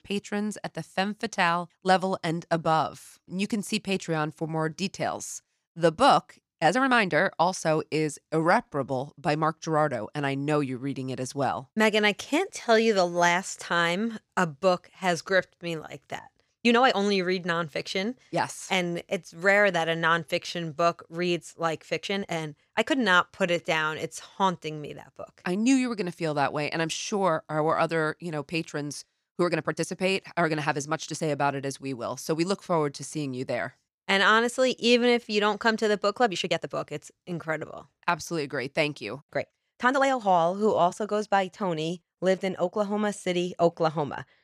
patrons at the femme fatale level and above you can see patreon for more details the book as a reminder also is irreparable by mark gerardo and i know you're reading it as well megan i can't tell you the last time a book has gripped me like that you know I only read nonfiction. Yes. And it's rare that a nonfiction book reads like fiction. And I could not put it down. It's haunting me that book. I knew you were gonna feel that way, and I'm sure our other, you know, patrons who are gonna participate are gonna have as much to say about it as we will. So we look forward to seeing you there. And honestly, even if you don't come to the book club, you should get the book. It's incredible. Absolutely Great. Thank you. Great. Tondaleo Hall, who also goes by Tony, lived in Oklahoma City, Oklahoma.